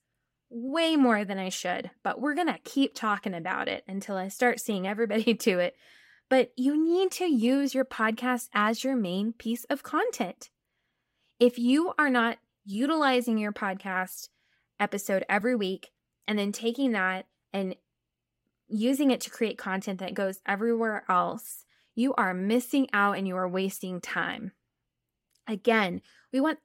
way more than I should, but we're going to keep talking about it until I start seeing everybody do it. But you need to use your podcast as your main piece of content. If you are not utilizing your podcast episode every week and then taking that and Using it to create content that goes everywhere else, you are missing out and you are wasting time. Again, we want